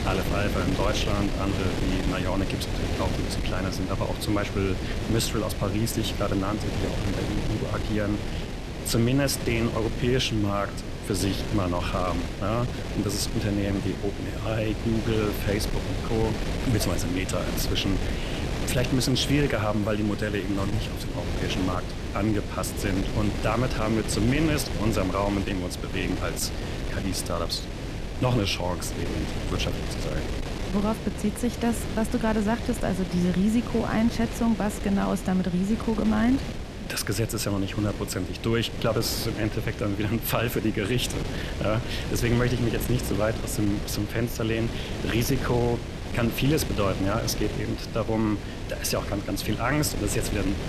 Aleph Alpha in Deutschland, andere wie Najornik gibt es natürlich auch, die ein bisschen kleiner sind, aber auch zum Beispiel Mistral aus Paris, die ich gerade nannte, die ja auch in der EU agieren, zumindest den europäischen Markt für sich immer noch haben. Ja? Und das ist Unternehmen wie OpenAI, Google, Facebook und Co., beziehungsweise Meta inzwischen, vielleicht ein bisschen schwieriger haben, weil die Modelle eben noch nicht auf den europäischen Markt angepasst sind. Und damit haben wir zumindest in unserem Raum, in dem wir uns bewegen, als KI-Startups. Noch eine Chance, eben wirtschaftlich zu sein. Worauf bezieht sich das, was du gerade sagtest, also diese Risikoeinschätzung, was genau ist damit Risiko gemeint? Das Gesetz ist ja noch nicht hundertprozentig durch. Ich glaube, es ist im Endeffekt dann wieder ein Fall für die Gerichte. Ja, deswegen möchte ich mich jetzt nicht so weit aus dem, aus dem Fenster lehnen. Risiko kann vieles bedeuten, ja. Es geht eben darum, da ist ja auch ganz, ganz viel Angst und das ist jetzt wieder ein